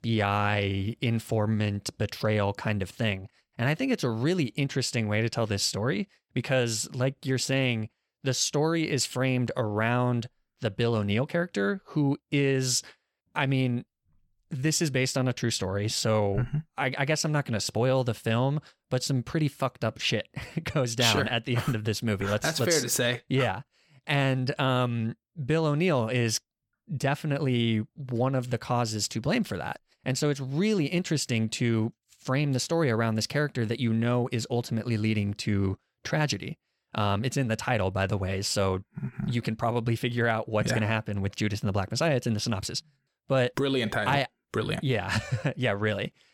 informant betrayal kind of thing. And I think it's a really interesting way to tell this story because, like you're saying, the story is framed around the Bill O'Neill character who is, I mean, this is based on a true story. So mm-hmm. I, I guess I'm not going to spoil the film, but some pretty fucked up shit goes down sure. at the end of this movie. Let's, That's let's, fair to say. yeah. And um, Bill O'Neill is definitely one of the causes to blame for that. And so it's really interesting to. Frame the story around this character that you know is ultimately leading to tragedy. Um, it's in the title, by the way, so mm-hmm. you can probably figure out what's yeah. going to happen with Judas and the Black Messiah. It's in the synopsis, but brilliant title, I, brilliant. Yeah, yeah, really.